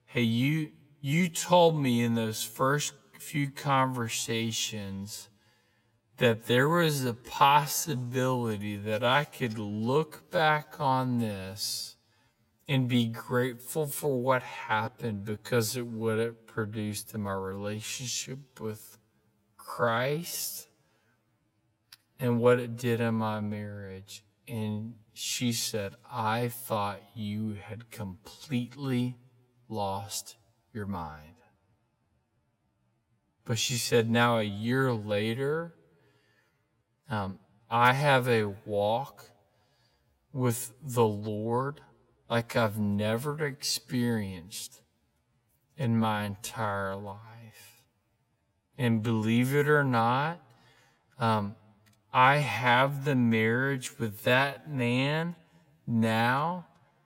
Hey, you, you told me in those first few conversations that there was a possibility that I could look back on this and be grateful for what happened because of what it would have produced in my relationship with Christ and what it did in my marriage. And she said, I thought you had completely lost your mind. But she said, Now a year later, um, I have a walk with the Lord like I've never experienced in my entire life. And believe it or not, um, I have the marriage with that man now